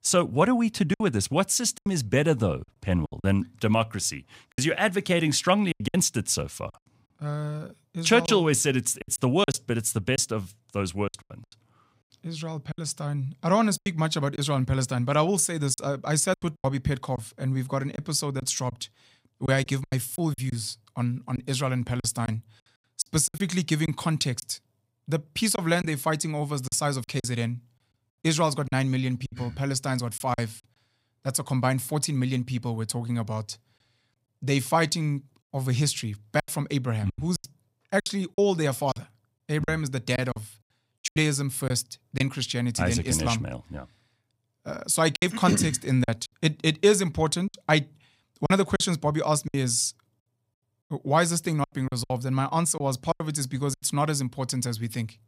So, what are we to do with this? What system is better, though, Penwell, than democracy? Because you're advocating strongly against it so far. Uh, Israel, Churchill always said it's, it's the worst, but it's the best of those worst ones. Israel, Palestine. I don't want to speak much about Israel and Palestine, but I will say this. I, I sat with Bobby Petkov, and we've got an episode that's dropped where I give my full views on, on Israel and Palestine, specifically giving context. The piece of land they're fighting over is the size of KZN. Israel's got 9 million people, Palestine's got five. That's a combined 14 million people we're talking about. They fighting over history back from Abraham, mm. who's actually all their father. Abraham mm. is the dad of Judaism first, then Christianity, Isaac then Islam. Yeah. Uh, so I gave context in that. it It is important. I One of the questions Bobby asked me is, why is this thing not being resolved? And my answer was part of it is because it's not as important as we think.